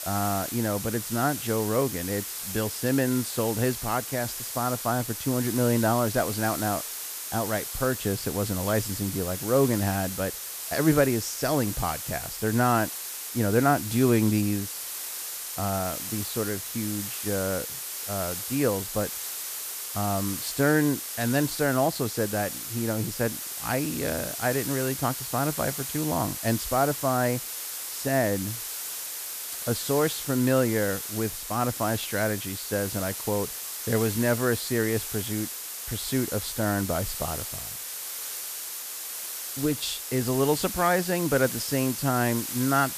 you know, but it's not Joe Rogan. It's Bill Simmons sold his podcast to Spotify for two hundred million dollars. That was an out and out, outright purchase. It wasn't a licensing deal like Rogan had. But everybody is selling podcasts. They're not, you know, they're not doing these, uh, these sort of huge uh, uh, deals. But um, Stern, and then Stern also said that you know, he said I, uh, I didn't really talk to Spotify for too long, and Spotify said a source familiar with Spotify strategy says and I quote there was never a serious pursuit pursuit of stern by Spotify which is a little surprising but at the same time not